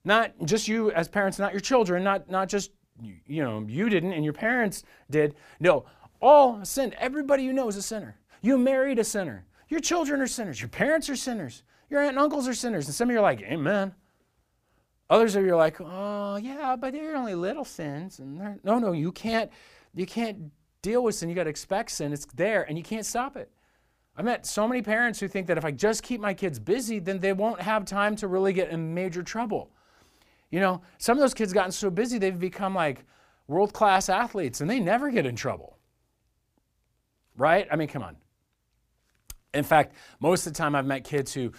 Not just you as parents, not your children, not, not just, you, you know, you didn't and your parents did. No. All sinned. Everybody you know is a sinner. You married a sinner. Your children are sinners. Your parents are sinners. Your aunt and uncles are sinners. And some of you are like, amen. Others of you are you're like, oh yeah, but they're only little sins, and they're... no, no, you can't, you can't deal with sin. You got to expect sin; it's there, and you can't stop it. I have met so many parents who think that if I just keep my kids busy, then they won't have time to really get in major trouble. You know, some of those kids gotten so busy they've become like world class athletes, and they never get in trouble, right? I mean, come on. In fact, most of the time I've met kids who